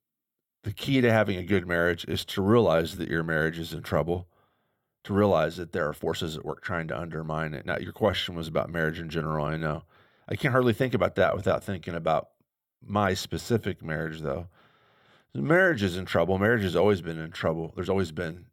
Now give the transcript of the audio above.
the key to having a good marriage is to realize that your marriage is in trouble to realize that there are forces at work trying to undermine it. Now, your question was about marriage in general, I know. I can't hardly think about that without thinking about my specific marriage, though. The marriage is in trouble. Marriage has always been in trouble. There's always been,